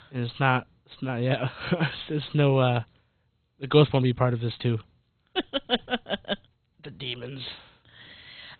And it's not. It's not. Yeah. it's, it's no. Uh, the ghost won't be part of this too. demons.